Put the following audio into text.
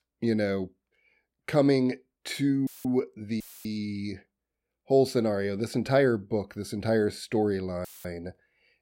you know, coming to the whole scenario, this entire book, this entire storyline